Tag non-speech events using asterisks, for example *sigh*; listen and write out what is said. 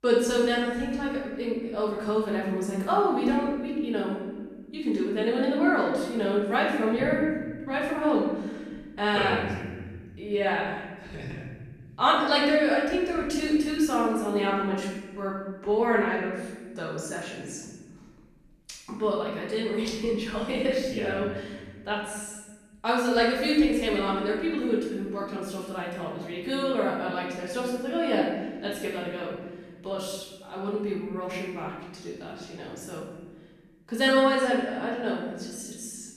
But so then I think like in, over COVID, everyone was like, oh, we don't, we you know, you can do it with anyone in the world, you know, right from mm. your, right from home. Uh, but over Zoom. Yeah. *laughs* on, like there, I think there were two, two songs on the album which were born out of, those sessions, but like I didn't really enjoy it. You yeah. know, that's I was like a few things came along, and there were people who had, who worked on stuff that I thought was really cool, or I liked their stuff. So I was like, oh yeah, let's give that a go. But I wouldn't be rushing back to do that, you know. So because then always I'd I don't know. It's just it's